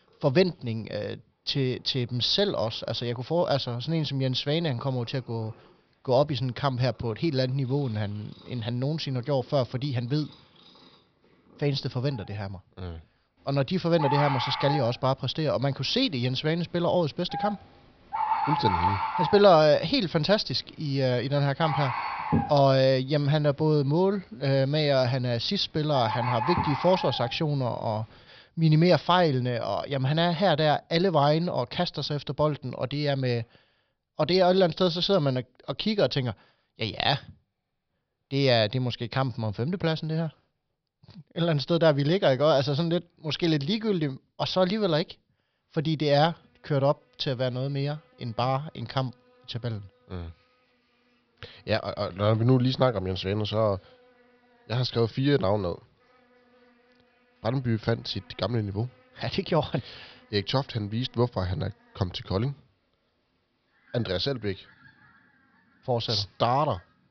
forventning uh, til, til, dem selv også. Altså, jeg kunne få, altså, sådan en som Jens Svane, han kommer jo til at gå, gå op i sådan en kamp her på et helt andet niveau, end han, end han nogensinde har gjort før, fordi han ved, fansene forventer det her mm. Og når de forventer det her med, så skal jeg også bare præstere. Og man kunne se det, Jens Svane spiller årets bedste kamp. Fuldstændig Han spiller helt fantastisk i, øh, i, den her kamp her. Og øh, jamen, han er både mål øh, med, og han er sidst han har vigtige forsvarsaktioner, og minimerer fejlene, og jamen, han er her og der alle vejen og kaster sig efter bolden, og det er med... Og det er et eller andet sted, så sidder man og, og kigger og tænker, ja, ja, det er, det er måske kampen om femtepladsen, det her. Et eller andet sted, der vi ligger, ikke? Og, altså sådan lidt, måske lidt ligegyldigt, og så alligevel ikke. Fordi det er kørt op til at være noget mere end bare en kamp i tabellen. Mm. Ja, og, og, når vi nu lige snakker om Jens Vene, så jeg har skrevet fire navne ned. Brandenby fandt sit gamle niveau. Ja, det gjorde han. Erik Toft, han viste, hvorfor han er kommet til Kolding. Andreas Elbæk Fortsætter. starter